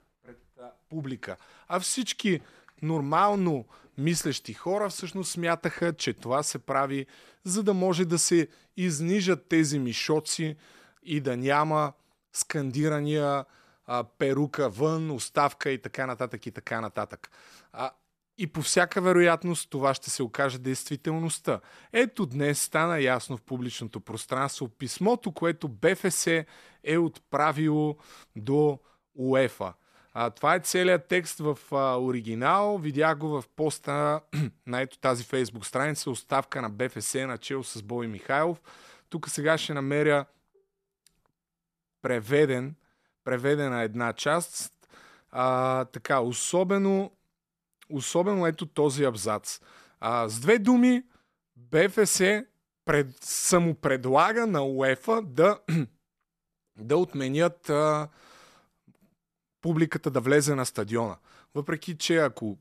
пред това. публика. А всички нормално мислещи хора всъщност смятаха, че това се прави, за да може да се изнижат тези мишоци и да няма скандирания, а, перука вън, оставка и така нататък и така нататък. А, и по всяка вероятност това ще се окаже действителността. Ето днес стана ясно в публичното пространство писмото, което БФС е отправило до УЕФА. Това е целият текст в а, оригинал. Видях го в поста на ето, тази фейсбук страница. Оставка на БФС на начал с Бой Михайлов. Тук сега ще намеря преведен, преведена една част. А, така, особено. Особено ето този абзац. А, с две думи, БФС самопредлага на УЕФА да, да отменят а, публиката да влезе на стадиона. Въпреки, че ако